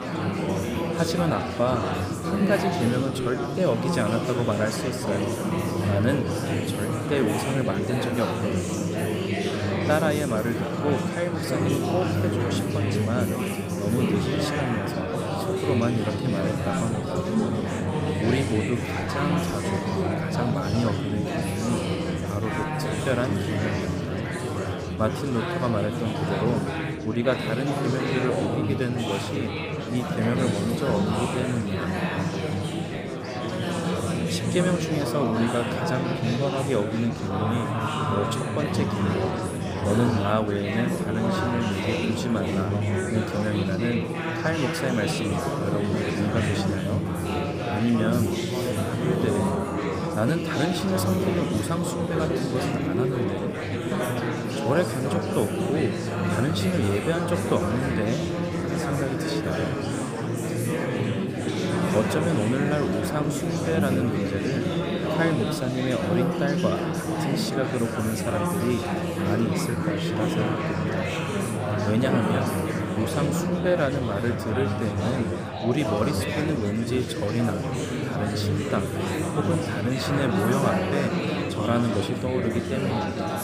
하지만 아빠, 한 가지 개명은 절대 어기지 않았다고 말할 수 있어요. 나는 절대 우상을 만든 적이 없거든요. 딸아이의 말을 듣고 칼 목사님은 꼭 해주고 싶었지만 너무 늦은 시간이어서 속으로만 이렇게 말했다고 합니다. 우리 모두 가장 자주, 가장 많이 어기는 계명이 바로 그 특별한 계명이란다. 마틴 루터가 말했던 그대로 우리가 다른 계명들을 어기게 되는 것이 이 계명을 먼저 어기기 때문이야. 라고요 10계명 중에서 우리가 가장 빈번하게 어기는 계명이 바로 첫 번째 계명. 너는 나 외에는 다른 신을 내게 두지 말라는 계명이라는 칼 목사의 말씀에 여러분은 동의가 되시나요? 아니면, 아닌데, 나는 다른 신을 섬기는 우상숭배 같은 것은 안 하는데, 절에 간 적도 없고, 다른 신을 예배한 적도 없는데, 하는 생각이 드시나요? 어쩌면 오늘날 우상숭배라는 문제를 칼 목사님의 어린 딸과 같은 시각으로 보는 사람들이 많이 있을 것이라 생각됩니다. 왜냐하면, 우상숭배라는 말을 들을 때에는, 우리 머릿속에는 왠지 절이나 다른 신당 혹은 다른 신의 모형 앞에 절하는 것이 떠오르기 때문입니다.